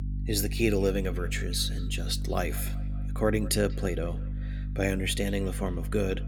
is the key to living a virtuous and just life. According to Plato, by understanding the form of good,